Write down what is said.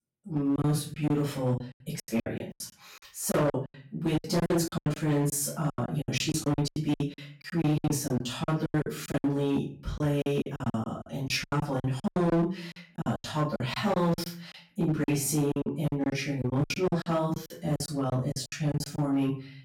most beautiful experience. so with devon's conference, uh, you know, she's going to be creating some toddler-friendly play uh, and traveling home, uh, toddler health, embracing and nurturing emotional health as well as transforming